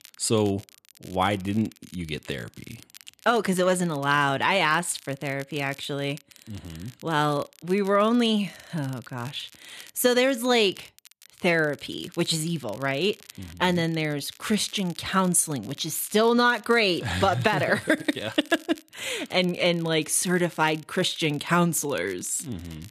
so why didn't you get therapy? Oh, cuz it wasn't allowed. I asked for therapy actually. Mm-hmm. Well, we were only oh gosh. So there's like therapy, which is evil, right? Mm-hmm. And then there's Christian counseling, which is still not great, but better. yeah and and like certified christian counselors.